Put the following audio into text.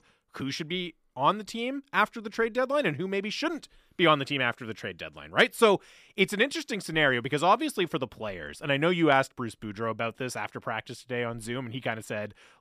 who should be on the team after the trade deadline and who maybe shouldn't be on the team after the trade deadline right so it's an interesting scenario because obviously for the players and i know you asked bruce Boudreaux about this after practice today on zoom and he kind of said